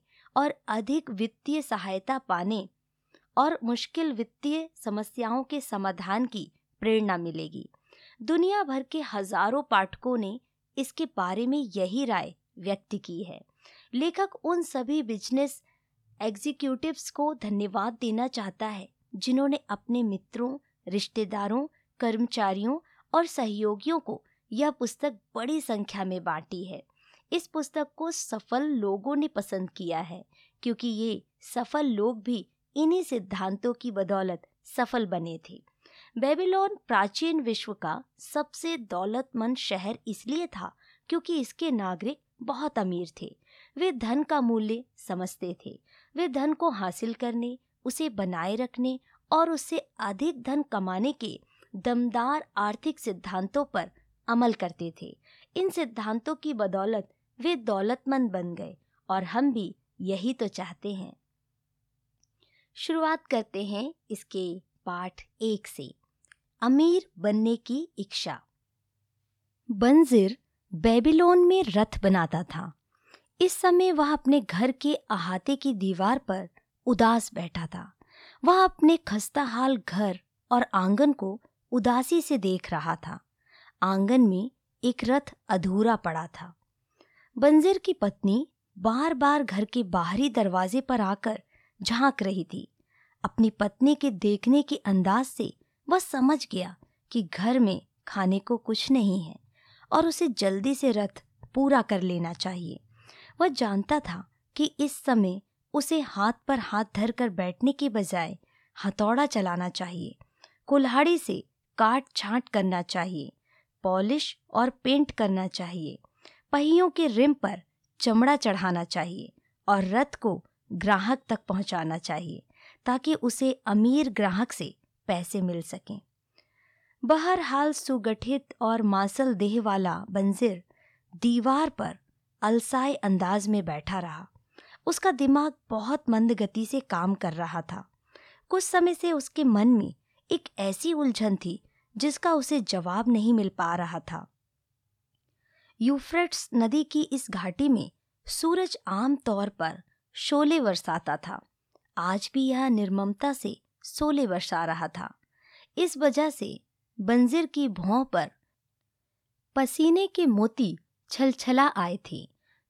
और अधिक वित्तीय सहायता पाने और मुश्किल वित्तीय समस्याओं के समाधान की प्रेरणा मिलेगी। दुनिया भर के हजारों पाठकों ने इसके बारे में यही राय व्यक्त की है लेखक उन सभी बिजनेस एग्जीक्यूटिव्स को धन्यवाद देना चाहता है जिन्होंने अपने मित्रों रिश्तेदारों कर्मचारियों और सहयोगियों को यह पुस्तक बड़ी संख्या में बांटी है इस पुस्तक को सफल लोगों ने पसंद किया है क्योंकि सफल सफल लोग भी सिद्धांतों की बदौलत सफल बने थे। बेबीलोन प्राचीन विश्व का सबसे दौलतमंद शहर इसलिए था क्योंकि इसके नागरिक बहुत अमीर थे वे धन का मूल्य समझते थे वे धन को हासिल करने उसे बनाए रखने और उससे अधिक धन कमाने के दमदार आर्थिक सिद्धांतों पर अमल करते थे इन सिद्धांतों की बदौलत वे दौलतमंद बन गए और हम भी यही तो चाहते हैं शुरुआत करते हैं इसके पाठ एक से अमीर बनने की इच्छा बंजिर बेबीलोन में रथ बनाता था इस समय वह अपने घर के अहाते की दीवार पर उदास बैठा था वह अपने खस्ताहाल घर और आंगन को उदासी से देख रहा था आंगन में एक रथ अधूरा पड़ा था बंजर की पत्नी बार बार घर के बाहरी दरवाजे पर आकर झांक रही थी अपनी पत्नी के देखने के अंदाज से वह समझ गया कि घर में खाने को कुछ नहीं है और उसे जल्दी से रथ पूरा कर लेना चाहिए वह जानता था कि इस समय उसे हाथ पर हाथ धर कर बैठने के बजाय हथौड़ा चलाना चाहिए कुल्हाड़ी से काट छाट करना चाहिए पॉलिश और पेंट करना चाहिए पहियों के रिम पर चमड़ा चढ़ाना चाहिए और रथ को ग्राहक तक पहुंचाना चाहिए ताकि उसे अमीर ग्राहक से पैसे मिल सकें। बहर हाल सुगठित और मांसल देह वाला बंजिर दीवार पर अलसाई अंदाज में बैठा रहा उसका दिमाग बहुत मंद गति से काम कर रहा था कुछ समय से उसके मन में एक ऐसी उलझन थी जिसका उसे जवाब नहीं मिल पा रहा था यूफ्रेट्स नदी की इस घाटी में सूरज आम तौर पर शोले बरसाता था आज भी यह निर्ममता से सोले वर्षा रहा था। इस वजह से बंजर की भौ पर पसीने के मोती छलछला आए थे